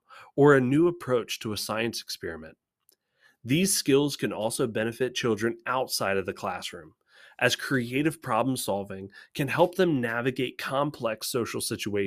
or a new approach to a science experiment. These skills can also benefit children outside of the classroom, as creative problem solving can help them navigate complex social